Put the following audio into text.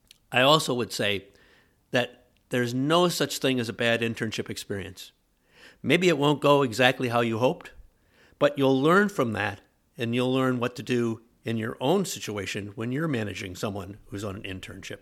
I also would say that there's no such thing as a bad internship experience. Maybe it won't go exactly how you hoped, but you'll learn from that and you'll learn what to do in your own situation when you're managing someone who's on an